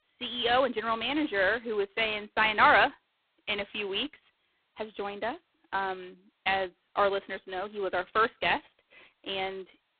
CEO and general manager, who was saying sayonara in a few weeks, has joined us. Um, as our listeners know, he was our first guest and